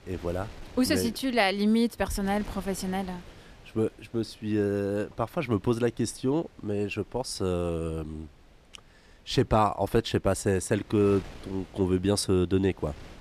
et voilà. Où mais se situe la limite personnelle, professionnelle Je, me, je me suis, euh, parfois je me pose la question, mais je pense, euh, je sais pas, en fait je sais pas, c'est celle que ton, qu'on veut bien se donner quoi.